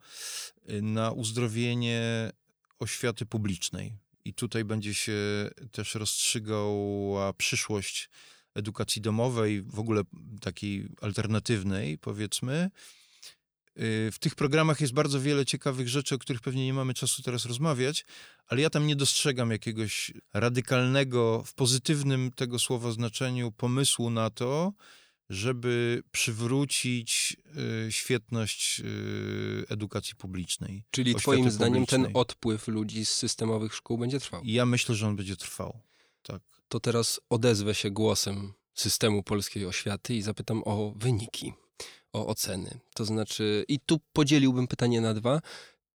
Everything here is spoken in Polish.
na uzdrowienie oświaty publicznej. I tutaj będzie się też rozstrzygała przyszłość edukacji domowej, w ogóle takiej alternatywnej powiedzmy. W tych programach jest bardzo wiele ciekawych rzeczy, o których pewnie nie mamy czasu teraz rozmawiać, ale ja tam nie dostrzegam jakiegoś radykalnego, w pozytywnym tego słowa znaczeniu, pomysłu na to, żeby przywrócić y, świetność y, edukacji publicznej. Czyli twoim zdaniem publicznej. ten odpływ ludzi z systemowych szkół będzie trwał? Ja myślę, że on będzie trwał. Tak. To teraz odezwę się głosem systemu polskiej oświaty i zapytam o wyniki, o oceny. To znaczy, i tu podzieliłbym pytanie na dwa.